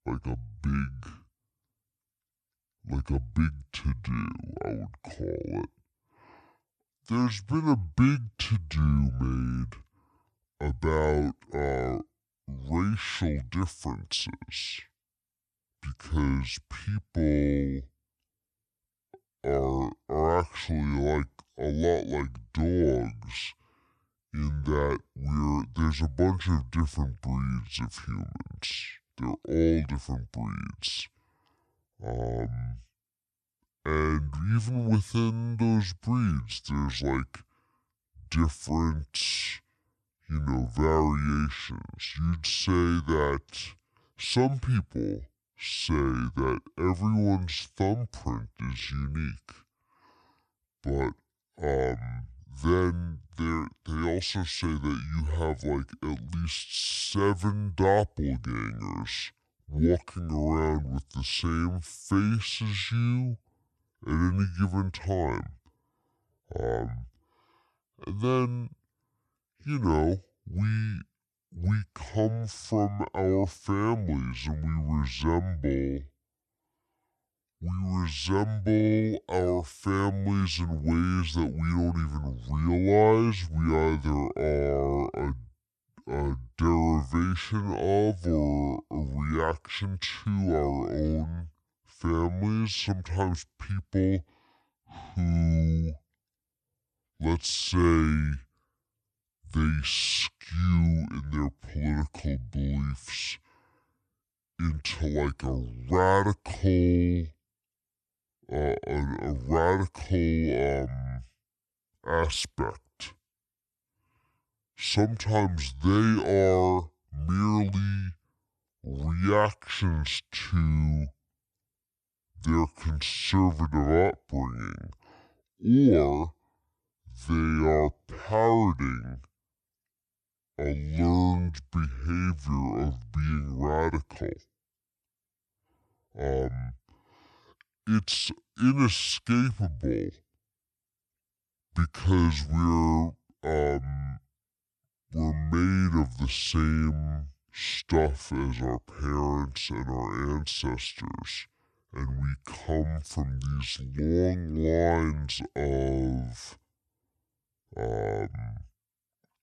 like a big, like a big to do. I would call it. There's been a big to do made about uh, racial differences because people are are actually like a lot like dogs. In that we're there's a bunch of different breeds of humans. They're all different breeds, um, and even within those breeds, there's like different you know variations. You'd say that some people say that everyone's thumbprint is unique, but um, then they they also say that you have like at least seven doppelgangers walking around with the same face as you at any given time, um, and then you know we. We come from our families, and we resemble—we resemble our families in ways that we don't even realize. We either are a, a derivation of or a reaction to our own families. Sometimes people who, let's say, they skew in their political beliefs into like a radical, uh, a, a radical um, aspect. Sometimes they are merely reactions to. Their conservative upbringing, or they are parroting a learned behavior of being radical. Um, it's inescapable because we're, um, we're made of the same stuff as our parents and our ancestors. And we come from these long lines of um,